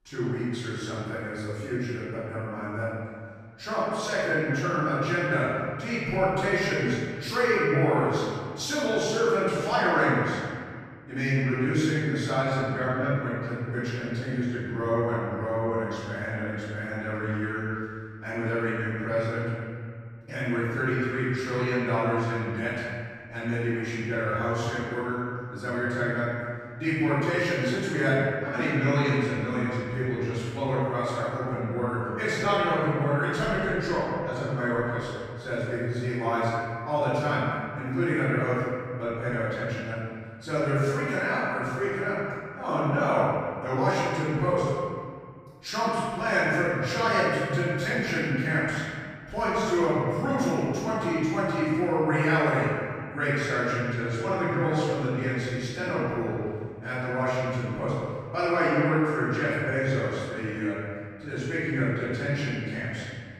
two weeks or something as a fugitive. But never mind that Trump second term agenda, deportations, trade wars, civil servant firings. You mean reducing the size of government, which continues to grow and grow and expand and expand every year and with every new president? And we're $33 trillion in debt, and maybe we should get our house in order? Is that what you're talking about? Deportation, since we had how many millions and millions of people just flow across our open border? It's not an open border, it's under control, as what Majorcas says, because he lies all the time, including under oath, but pay no attention to that so they're freaking out they're freaking out oh no the washington post trump's plan for giant detention camps points to a brutal 2024 reality greg sargent is one of the girls from the dnc steno pool at the washington post by the way you work for jeff bezos the uh, speaking of detention camps